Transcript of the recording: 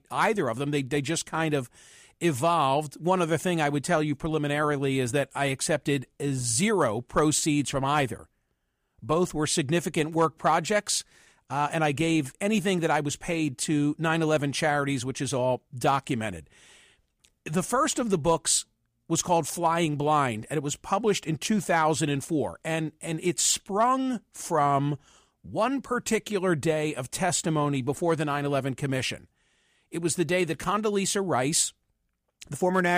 either of them. They they just kind of evolved. One other thing I would tell you preliminarily is that I accepted zero proceeds from either. Both were significant work projects, uh, and I gave anything that I was paid to 9/11 charities, which is all documented. The first of the books was called Flying Blind and it was published in 2004 and and it sprung from one particular day of testimony before the 9/11 commission. It was the day that Condoleezza Rice, the former